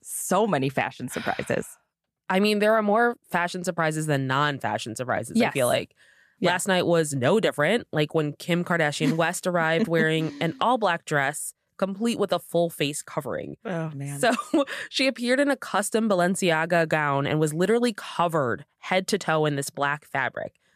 so many fashion surprises. I mean, there are more fashion surprises than non-fashion surprises, yes. I feel like. Last yeah. night was no different, like when Kim Kardashian West arrived wearing an all black dress, complete with a full face covering. Oh, man. So she appeared in a custom Balenciaga gown and was literally covered head to toe in this black fabric.